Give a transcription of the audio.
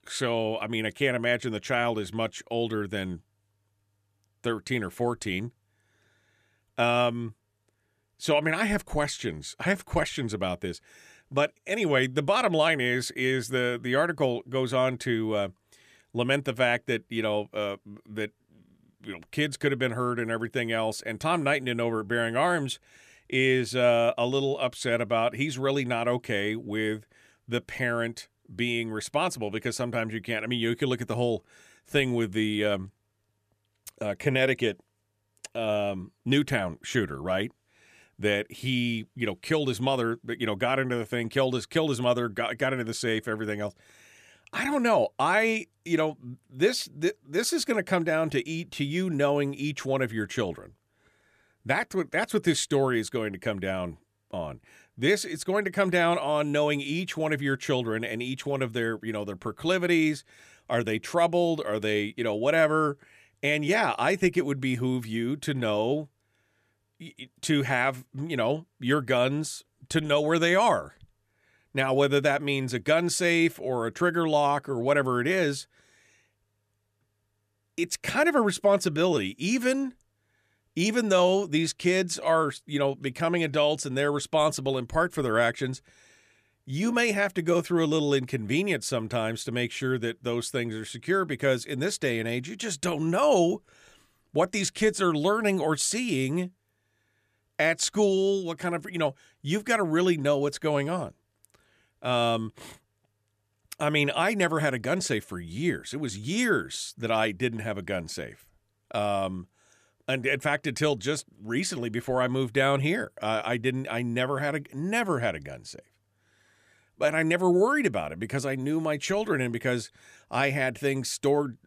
So, I mean, I can't imagine the child is much older than 13 or 14. Um, so, I mean, I have questions. I have questions about this. But anyway, the bottom line is is the, the article goes on to uh, lament the fact that you know uh, that you know, kids could have been hurt and everything else. And Tom Knighton over at Bearing Arms is uh, a little upset about he's really not okay with the parent being responsible because sometimes you can't. I mean, you could look at the whole thing with the um, uh, Connecticut um, Newtown shooter, right? That he, you know, killed his mother, but you know, got into the thing, killed his, killed his mother, got, got into the safe, everything else. I don't know. I, you know, this, this, this is gonna come down to eat, to you knowing each one of your children. That's what, that's what this story is going to come down on. This it's going to come down on knowing each one of your children and each one of their, you know, their proclivities. Are they troubled? Are they, you know, whatever. And yeah, I think it would behoove you to know to have, you know, your guns to know where they are. Now, whether that means a gun safe or a trigger lock or whatever it is, it's kind of a responsibility even even though these kids are, you know, becoming adults and they're responsible in part for their actions, you may have to go through a little inconvenience sometimes to make sure that those things are secure because in this day and age, you just don't know what these kids are learning or seeing. At school, what kind of you know? You've got to really know what's going on. Um, I mean, I never had a gun safe for years. It was years that I didn't have a gun safe, um, and in fact, until just recently, before I moved down here, uh, I didn't. I never had a never had a gun safe, but I never worried about it because I knew my children, and because I had things stored